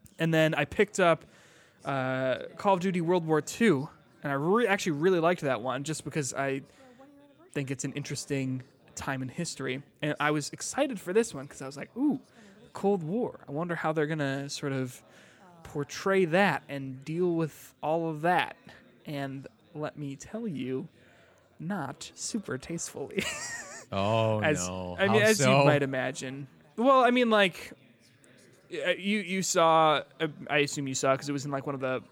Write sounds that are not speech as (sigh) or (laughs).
and then I picked up uh, Call of Duty World War Two, and I re- actually really liked that one just because I think it's an interesting time in history, and I was excited for this one because I was like, ooh, the Cold War. I wonder how they're gonna sort of portray that and deal with all of that, and. Let me tell you, not super tastefully. (laughs) oh as, no! I mean, as so? you might imagine, well, I mean, like you—you you saw. I assume you saw because it was in like one of the